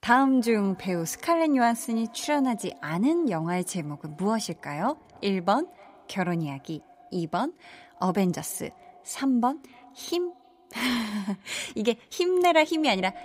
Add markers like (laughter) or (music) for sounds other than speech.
다음 중 배우 스칼렛 요한슨이 출연하지 않은 영화의 제목은 무엇일까요? 1번, 결혼 이야기. 2번, 어벤져스. 3번, 힘. (laughs) 이게 힘내라 힘이 아니라